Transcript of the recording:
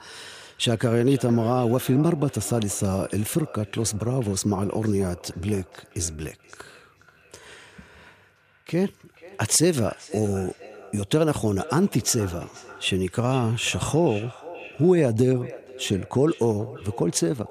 שהקריינית אמרה ופיל מרבטה סליסה אל פרקת לוס בראבוס מעל אורניית בלק איז בלק. כן, הצבע, או... יותר נכון, האנטי צבע שנקרא שחור, הוא היעדר של כל אור וכל צבע.